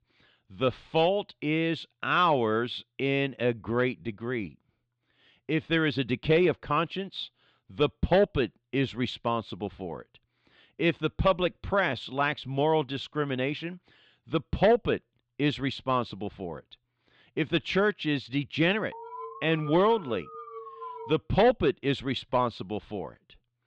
the fault is ours in a great degree. If there is a decay of conscience, the pulpit is responsible for it. If the public press lacks moral discrimination, the pulpit is responsible for it. If the church is degenerate and worldly, the pulpit is responsible for it.